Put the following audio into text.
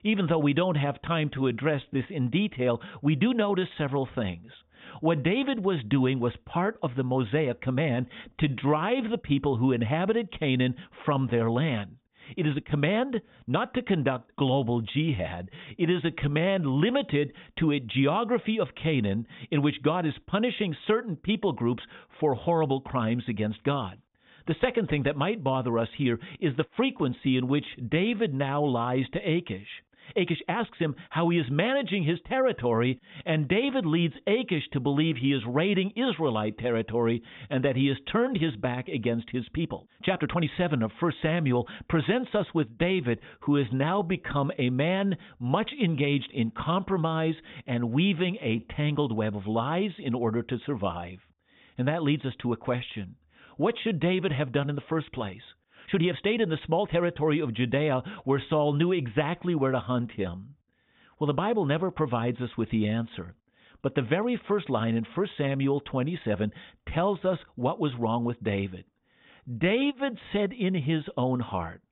Even though we don't have time to address this in detail, we do notice several things. What David was doing was part of the Mosaic command to drive the people who inhabited Canaan from their land. It is a command not to conduct global jihad, it is a command limited to a geography of Canaan in which God is punishing certain people groups for horrible crimes against God. The second thing that might bother us here is the frequency in which David now lies to Achish. Achish asks him how he is managing his territory, and David leads Achish to believe he is raiding Israelite territory and that he has turned his back against his people. Chapter 27 of 1 Samuel presents us with David, who has now become a man much engaged in compromise and weaving a tangled web of lies in order to survive. And that leads us to a question What should David have done in the first place? Should he have stayed in the small territory of Judea where Saul knew exactly where to hunt him? Well, the Bible never provides us with the answer. But the very first line in 1 Samuel 27 tells us what was wrong with David. David said in his own heart,